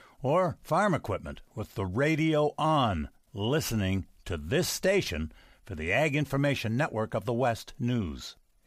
or farm equipment with the radio on, listening. To this station for the Ag Information Network of the West News.